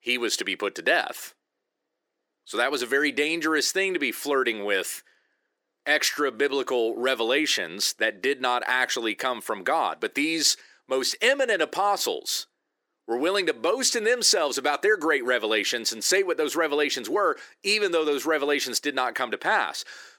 He was to be put to death. So that was a very dangerous thing to be flirting with. Extra biblical revelations that did not actually come from God. But these most eminent apostles were willing to boast in themselves about their great revelations and say what those revelations were, even though those revelations did not come to pass.